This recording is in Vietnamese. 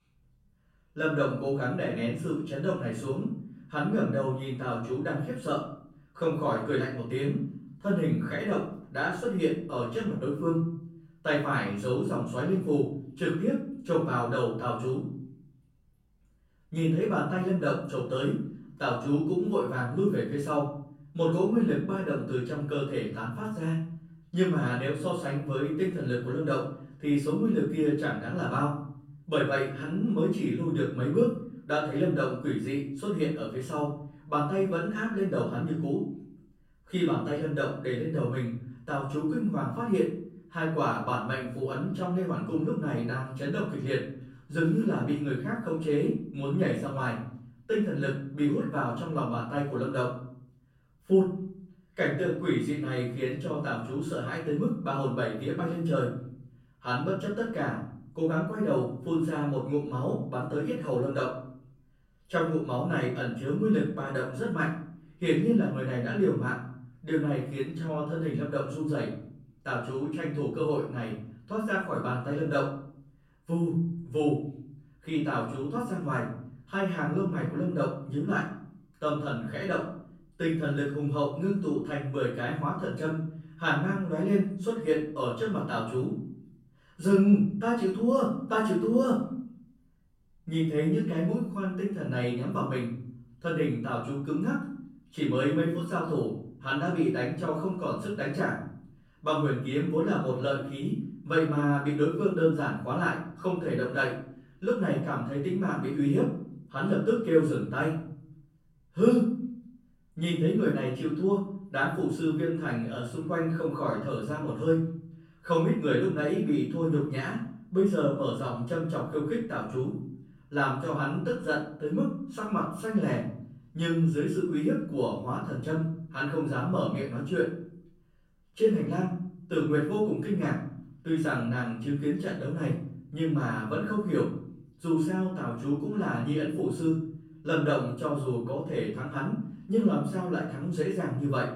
lâm động cố gắng đè nén sự chấn động này xuống hắn ngẩng đầu nhìn tàu chú đang khiếp sợ không khỏi cười lạnh một tiếng thân hình khẽ động đã xuất hiện ở trước mặt đối phương tay phải giấu dòng xoáy linh phù trực tiếp chộp vào đầu tàu chú nhìn thấy bàn tay lâm động chộp tới tào chú cũng vội vàng lui về phía sau một cỗ nguyên lực ba động từ trong cơ thể tán phát ra nhưng mà nếu so sánh với tinh thần lực của lâm động thì số nguyên lực kia chẳng đáng là bao bởi vậy hắn mới chỉ lui được mấy bước đã thấy lâm động quỷ dị xuất hiện ở phía sau bàn tay vẫn áp lên đầu hắn như cũ khi bàn tay lâm động để lên đầu mình tào chú kinh hoàng phát hiện hai quả bản mệnh phụ ấn trong nê hoàn cung lúc này đang chấn động kịch liệt dường như là bị người khác khống chế muốn nhảy ra ngoài. Tinh thần lực bị hút vào trong lòng bàn tay của Lâm Động. Phút! Cảnh tượng quỷ dị này khiến cho tàu chú sợ hãi tới mức ba hồn bảy vía bay lên trời. Hắn bất chấp tất cả, cố gắng quay đầu phun ra một ngụm máu bắn tới yết hầu Lâm Động. Trong ngụm máu này ẩn chứa nguyên lực ba động rất mạnh, hiển nhiên là người này đã liều mạng. Điều này khiến cho thân hình Lâm Động run rẩy. Tào chú tranh thủ cơ hội này thoát ra khỏi bàn tay Lâm Động. Vù, vù, khi Tào chú thoát ra ngoài, hai hàng lông mày của Lâm động nhíu lại, tâm thần khẽ động, tinh thần lực hùng hậu ngưng tụ thành 10 cái hóa thần châm, hàn mang lóe lên xuất hiện ở trước mặt Tào chú. Dừng, ta chịu thua, ta chịu thua. Nhìn thấy những cái mũi khoan tinh thần này nhắm vào mình, thân hình Tào chú cứng ngắc. Chỉ mới mấy phút giao thủ, hắn đã bị đánh cho không còn sức đánh trả. Bằng huyền kiếm vốn là một lợi khí, vậy mà bị đối phương đơn giản khóa lại, không thể động đậy lúc này cảm thấy tính mạng bị uy hiếp, hắn lập tức kêu dừng tay. Hư! Nhìn thấy người này chịu thua, đám phụ sư viêm thành ở xung quanh không khỏi thở ra một hơi. Không ít người lúc nãy bị thua nhục nhã, bây giờ mở rộng châm chọc khiêu khích tào chú. Làm cho hắn tức giận tới mức sắc mặt xanh lè, nhưng dưới sự uy hiếp của hóa thần châm, hắn không dám mở miệng nói chuyện. Trên hành lang, tử nguyệt vô cùng kinh ngạc, tuy rằng nàng chứng kiến trận đấu này, nhưng mà vẫn không hiểu dù sao Tào Chú cũng là nhị ấn phù sư. Lâm Động cho dù có thể thắng hắn, nhưng làm sao lại thắng dễ dàng như vậy.